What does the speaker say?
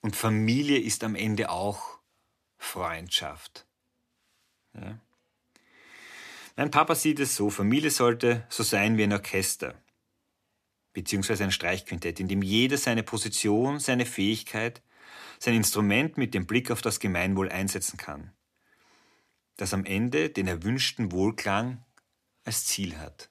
und Familie ist am Ende auch Freundschaft. Ja. Mein Papa sieht es so, Familie sollte so sein wie ein Orchester, beziehungsweise ein Streichquintett, in dem jeder seine Position, seine Fähigkeit, sein Instrument mit dem Blick auf das Gemeinwohl einsetzen kann. Das am Ende den erwünschten Wohlklang als Ziel hat.